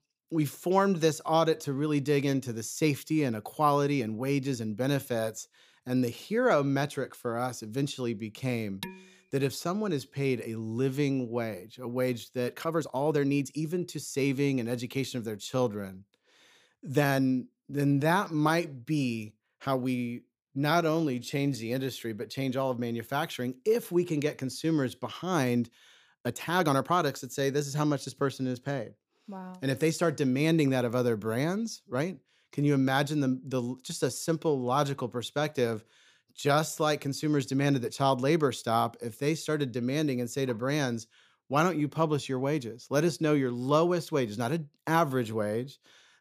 we formed this audit to really dig into the safety and equality and wages and benefits. And the hero metric for us eventually became that if someone is paid a living wage, a wage that covers all their needs, even to saving and education of their children, then, then that might be how we not only change the industry, but change all of manufacturing, if we can get consumers behind a tag on our products that say this is how much this person is paid. Wow. And if they start demanding that of other brands, right? Can you imagine the the just a simple logical perspective? Just like consumers demanded that child labor stop, if they started demanding and say to brands, "Why don't you publish your wages? Let us know your lowest wages, not an average wage,